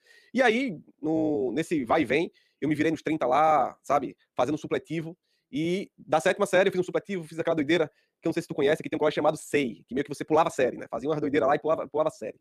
e aí no, nesse vai e vem eu me virei nos 30 lá sabe fazendo um supletivo e da sétima série eu fiz um supletivo fiz aquela doideira que eu não sei se tu conhece que tem um colégio chamado sei que meio que você pulava série né fazia uma doideira lá e pulava a série